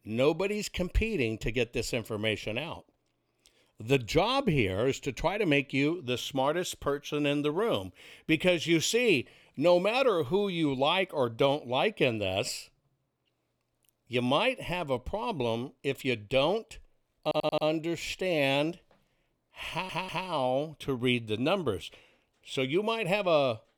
nobody's competing to get this information out. The job here is to try to make you the smartest person in the room. Because you see, no matter who you like or don't like in this, you might have a problem if you don't understand how to read the numbers. So you might have a